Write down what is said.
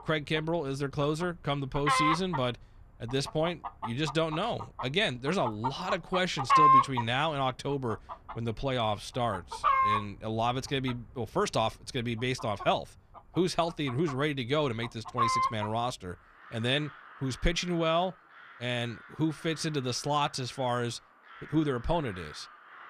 Craig Kimbrell as their closer come the postseason, but – at this point, you just don't know. Again, there's a lot of questions still between now and October when the playoff starts. And a lot of it's going to be well, first off, it's going to be based off health. Who's healthy and who's ready to go to make this 26 man roster? And then who's pitching well and who fits into the slots as far as who their opponent is